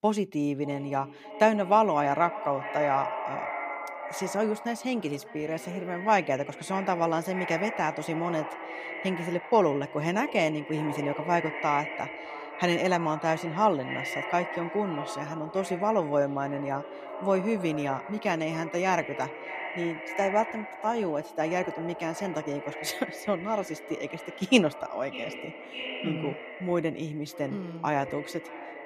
positiivinen ja täynnä valoa ja rakkautta ja äh, se siis on just näissä henkisissä piireissä hirveän vaikeaa, koska se on tavallaan se, mikä vetää tosi monet henkisille polulle, kun he näkevät niinku ihmisen, joka vaikuttaa, että hänen elämä on täysin hallinnassa, että kaikki on kunnossa ja hän on tosi valovoimainen ja voi hyvin ja mikään ei häntä järkytä. Niin sitä ei välttämättä tajua, että sitä ei järkytä mikään sen takia, koska se on narsisti eikä sitä kiinnosta oikeasti niin kuin mm. muiden ihmisten mm. ajatukset.